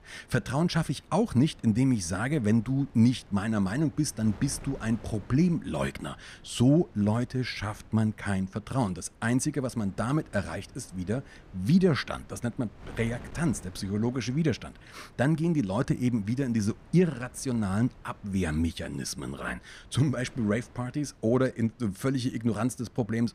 Vertrauen schaffe ich auch nicht, indem ich sage, wenn du nicht meiner Meinung bist, dann bist du ein Problemleugner. So Leute schafft man kein Vertrauen. Das Einzige, was man damit erreicht, ist wieder Widerstand. Das nennt man Reaktanz, der psychologische Widerstand. Dann gehen die Leute eben wieder in diese irrationalen Abwehrmechanismen rein. Zum Beispiel Rave-Parties oder in völlige Ignoranz des Problems